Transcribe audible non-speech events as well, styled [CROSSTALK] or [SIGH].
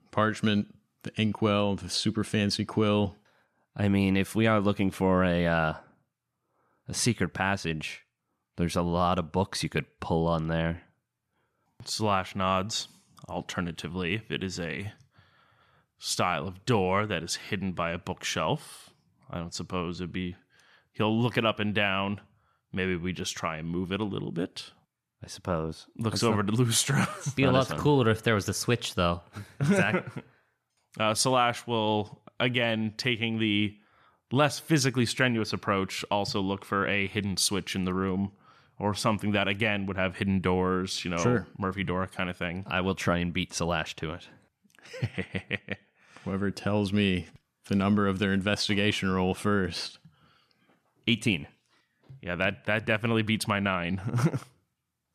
parchment, the inkwell, the super fancy quill. I mean, if we are looking for a uh a secret passage, there's a lot of books you could pull on there. Slash nods. Alternatively, if it is a Style of door that is hidden by a bookshelf. I don't suppose it'd be. He'll look it up and down. Maybe we just try and move it a little bit. I suppose. Looks That's over to Lustra. Be not a lot own. cooler if there was a switch, though. [LAUGHS] exactly. Uh, Slash will, again, taking the less physically strenuous approach, also look for a hidden switch in the room or something that, again, would have hidden doors, you know, sure. Murphy door kind of thing. I will try and beat Slash to it. [LAUGHS] tells me the number of their investigation roll first 18 yeah that, that definitely beats my 9